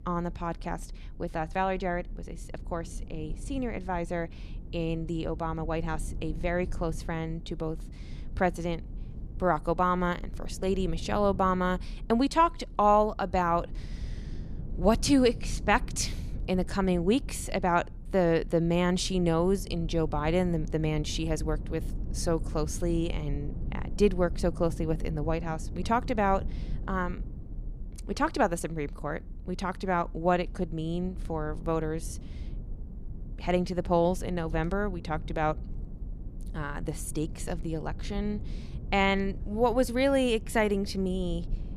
on the podcast. With us Valerie Jarrett was a, of course a senior advisor in the Obama White House, a very close friend to both President Barack Obama and First Lady Michelle Obama, and we talked all about what to expect in the coming weeks about the, the man she knows in Joe Biden, the, the man she has worked with so closely and uh, did work so closely with in the White House. We talked about, um, we talked about the Supreme Court. We talked about what it could mean for voters heading to the polls in November. We talked about uh, the stakes of the election, and what was really exciting to me